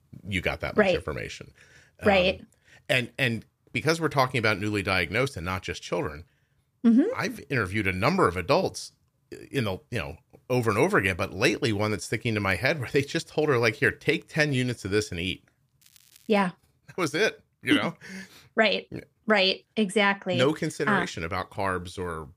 you got that right. much information. Um, right. And and because we're talking about newly diagnosed and not just children, mm-hmm. I've interviewed a number of adults in the you know over and over again. But lately, one that's sticking to my head where they just told her like, "Here, take ten units of this and eat." Yeah, that was it. You know, right, right, exactly. No consideration uh, about carbs or